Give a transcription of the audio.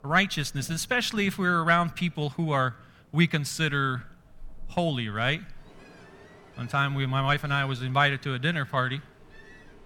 righteousness, especially if we're around people who are we consider holy, right? One time we, my wife and I was invited to a dinner party